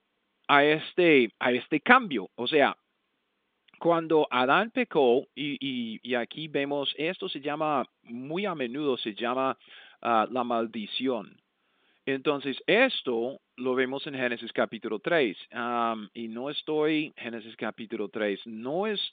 a este, a este cambio. O sea... Cuando Adán pecó, y, y, y aquí vemos, esto se llama muy a menudo, se llama uh, la maldición. Entonces, esto lo vemos en Génesis capítulo 3. Um, y no estoy, Génesis capítulo 3, no